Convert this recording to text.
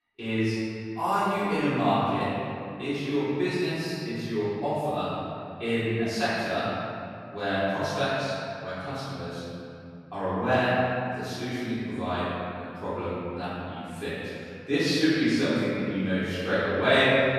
is are you in a market? Is your business, is your offer, in a sector where prospects where customers are aware of the solution that you provide and the problem that you fix this should be something that you know straight away